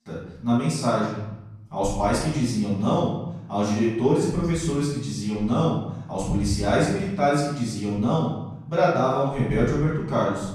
na mensagem. Aos pais que diziam não, aos diretores e professores que diziam não, aos policiais e militares que diziam não, bradava um rebelde Roberto Carlos,